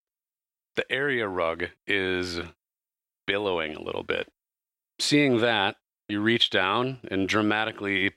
the area rug is billowing a little bit. Seeing that you reach down and dramatically